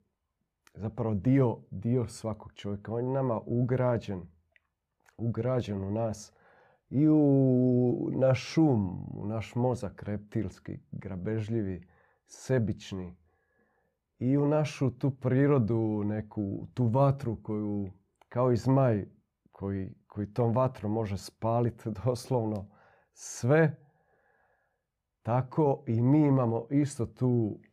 zapravo dio, dio svakog čovjeka. On je nama ugrađen, ugrađen u nas i u naš šum, u naš mozak reptilski, grabežljivi, sebični. I u našu tu prirodu, neku tu vatru koju kao i zmaj koji, koji tom vatrom može spaliti doslovno sve, tako i mi imamo isto tu,